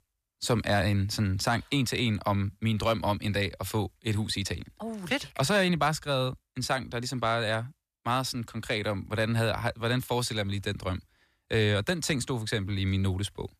som er en, sådan en sang en til en om min drøm om en dag at få et hus i Italien. Oh, det. Og så har jeg egentlig bare skrevet en sang, der ligesom bare er meget sådan konkret om, hvordan, hvordan, hvordan forestiller jeg mig lige den drøm. Øh, og den ting stod for eksempel i min notesbog.